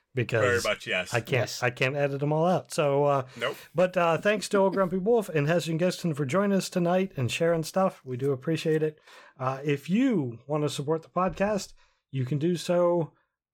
because Very much, yes. I, can't, yes. I can't edit them all out so uh, nope but uh, thanks to old grumpy wolf and hesunguestin for joining us tonight and sharing stuff we do appreciate it uh, if you want to support the podcast you can do so